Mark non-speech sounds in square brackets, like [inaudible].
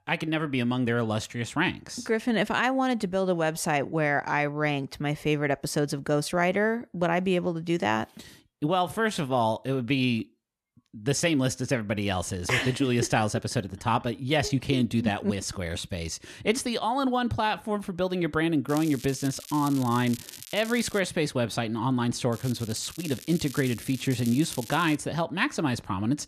i could never be among their illustrious ranks griffin if i wanted to build a website where i ranked my favorite episodes of ghostwriter would i be able to do that well first of all it would be the same list as everybody else's, with the Julia [laughs] Styles episode at the top. But yes, you can do that with Squarespace. It's the all-in-one platform for building your brand and growing your business online. Every Squarespace website and online store comes with a suite of integrated features and useful guides that help maximize prominence